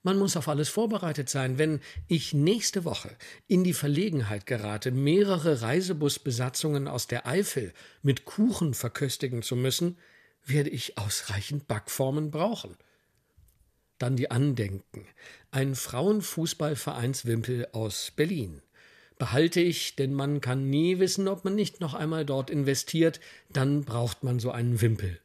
Man muss auf alles vorbereitet sein. Wenn ich nächste Woche in die Verlegenheit gerate, mehrere Reisebusbesatzungen aus der Eifel mit Kuchen verköstigen zu müssen, werde ich ausreichend Backformen brauchen. Dann die Andenken: Ein Frauenfußballvereinswimpel aus Berlin. Behalte ich, denn man kann nie wissen, ob man nicht noch einmal dort investiert. Dann braucht man so einen Wimpel.